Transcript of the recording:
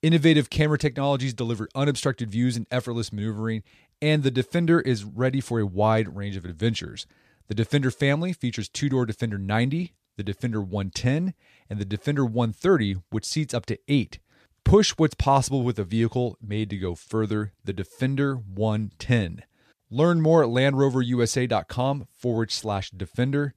innovative camera technologies deliver unobstructed views and effortless maneuvering, and the defender is ready for a wide range of adventures. the defender family features two-door defender 90, the defender 110, and the defender 130, which seats up to eight. push what's possible with a vehicle made to go further, the defender 110. learn more at landroverusa.com forward slash defender.